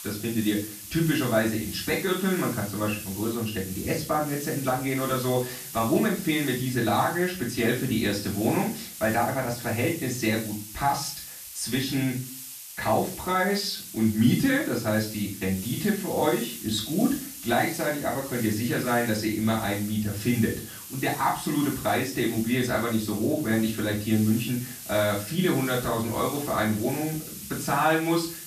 Das findet ihr typischerweise in Speckgürteln. Man kann zum Beispiel von größeren Städten die S-Bahnnetze entlang gehen oder so. Warum empfehlen wir diese Lage speziell für die erste Wohnung? Weil da einfach das Verhältnis sehr gut passt zwischen Kaufpreis und Miete, das heißt die Rendite für euch ist gut, gleichzeitig aber könnt ihr sicher sein, dass ihr immer einen Mieter findet. Und der absolute Preis der Immobilie ist einfach nicht so hoch, während ich vielleicht hier in München äh, viele hunderttausend Euro für eine Wohnung bezahlen muss,